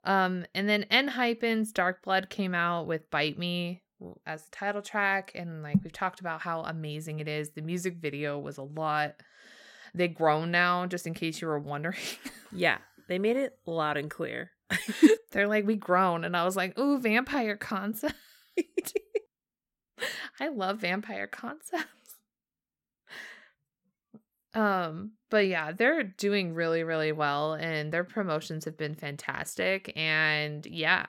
Um, and then n hypens Dark Blood came out with Bite Me. As the title track, and like we've talked about how amazing it is. The music video was a lot. They groan now, just in case you were wondering. Yeah, they made it loud and clear. They're like, We grown and I was like, Ooh, vampire concept. I love vampire concepts. Um, but yeah, they're doing really, really well and their promotions have been fantastic and yeah,